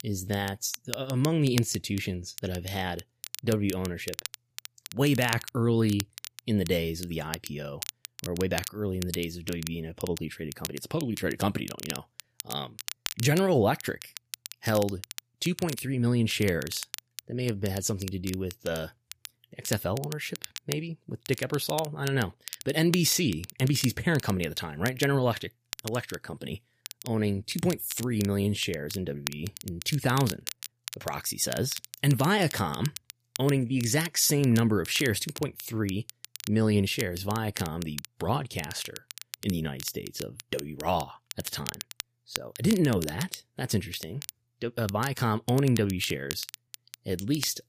is that among the institutions that I've had W ownership way back early, in the days of the IPO, or way back early in the days of WB being a publicly traded company. It's a publicly traded company, don't you know? Um, General Electric held 2.3 million shares that may have been, had something to do with the uh, XFL ownership, maybe with Dick Ebersol. I don't know. But NBC, NBC's parent company at the time, right? General Electric, Electric Company owning 2.3 million shares in WB in 2000, the proxy says. And Viacom owning the exact same number of shares, 2.3 million shares, Viacom, the broadcaster in the United States of Raw at the time. So I didn't know that. That's interesting. Do, uh, Viacom owning W shares at least